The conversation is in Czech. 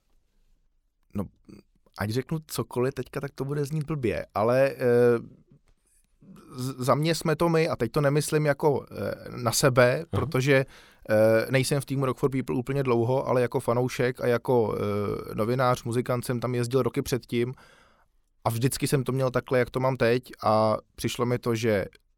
No, ať řeknu cokoliv teďka, tak to bude znít blbě, ale e, za mě jsme to my, a teď to nemyslím jako e, na sebe, Aha. protože. Uh, nejsem v týmu Rock for People úplně dlouho, ale jako fanoušek a jako uh, novinář, muzikant jsem tam jezdil roky předtím a vždycky jsem to měl takhle, jak to mám teď a přišlo mi to, že